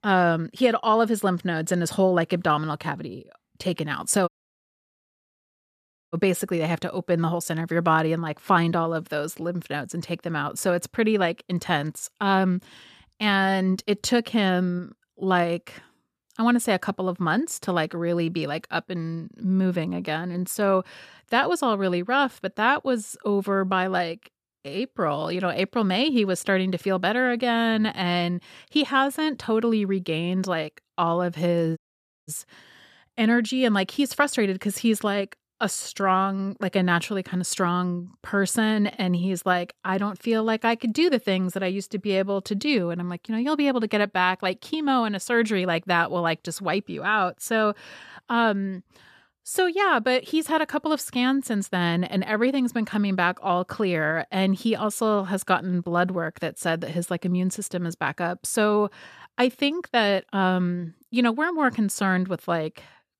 he had all of his lymph nodes and his whole like abdominal cavity taken out. So basically they have to open the whole center of your body and like find all of those lymph nodes and take them out. So it's pretty like intense. Um and it took him like I want to say a couple of months to like really be like up and moving again. And so that was all really rough, but that was over by like April. You know, April, May, he was starting to feel better again and he hasn't totally regained like all of his energy and like he's frustrated cuz he's like a strong like a naturally kind of strong person and he's like I don't feel like I could do the things that I used to be able to do and I'm like you know you'll be able to get it back like chemo and a surgery like that will like just wipe you out so um so yeah but he's had a couple of scans since then and everything's been coming back all clear and he also has gotten blood work that said that his like immune system is back up so I think that um you know we're more concerned with like